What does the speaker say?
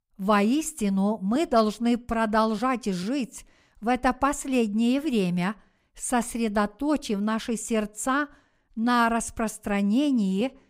Воистину мы должны продолжать жить в это последнее время, сосредоточив наши сердца на распространении